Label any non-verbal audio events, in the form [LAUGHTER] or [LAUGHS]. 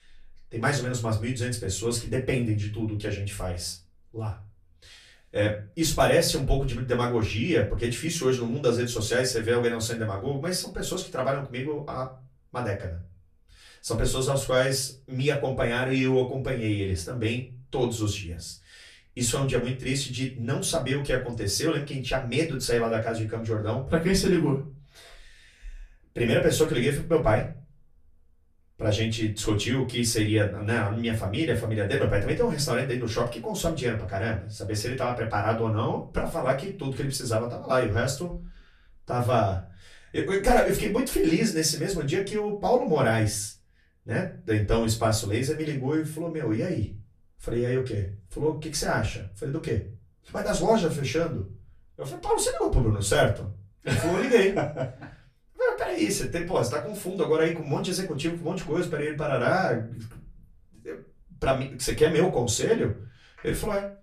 tem mais ou menos umas 1.200 pessoas que dependem de tudo o que a gente faz lá. É, isso parece um pouco de demagogia, porque é difícil hoje no mundo das redes sociais você ver alguém não sendo demagogo, mas são pessoas que trabalham comigo há uma década. São pessoas as quais me acompanharam e eu acompanhei eles também todos os dias. Isso é um dia muito triste de não saber o que aconteceu. Eu lembro que a gente tinha medo de sair lá da casa de Campo de Jordão. Pra quem você ligou? Primeira pessoa que eu liguei foi pro meu pai. Pra gente discutir o que seria. Na né? minha família, a família dele, meu pai também tem um restaurante dentro do shopping que consome dinheiro pra caramba. Saber se ele tava preparado ou não pra falar que tudo que ele precisava tava lá e o resto tava. Eu, cara, eu fiquei muito feliz nesse mesmo dia que o Paulo Moraes, né? Então, o Espaço Laser, me ligou e falou: Meu, e aí? Eu falei: E aí o quê? Ele falou: O que, que você acha? Eu falei: Do quê? Vai das lojas fechando? Eu falei: Paulo, você ligou pro Bruno, certo? Ele falou: Eu liguei. [LAUGHS] Peraí, você está confundo agora aí com um monte de executivo com um monte de coisa para ir para mim Você quer meu conselho? Ele falou: é,